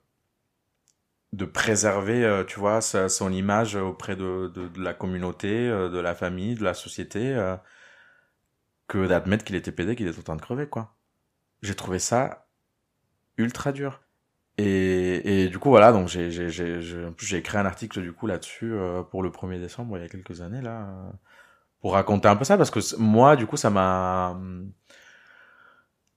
de préserver, tu vois, sa, son image auprès de, de, de la communauté, de la famille, de la société que d'admettre qu'il était pédé, qu'il était en train de crever, quoi. J'ai trouvé ça ultra dur. Et, et du coup, voilà, donc j'ai, j'ai, j'ai, j'ai, j'ai écrit un article, du coup, là-dessus pour le 1er décembre, il y a quelques années, là, pour raconter un peu ça, parce que moi, du coup, ça m'a...